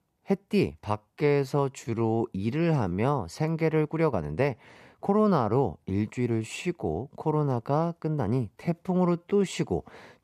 햇띠, 밖에서 주로 일을 하며 생계를 꾸려가는데, 코로나로 일주일을 쉬고, 코로나가 끝나니 태풍으로 또 쉬고,